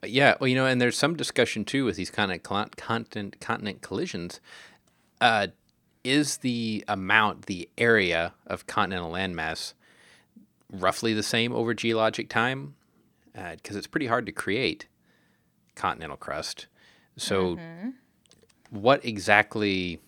Yeah, well, you know, and there's some discussion too with these kind of continent continent collisions. Uh, is the amount, the area of continental landmass, roughly the same over geologic time? Because uh, it's pretty hard to create continental crust. So, mm-hmm. what exactly?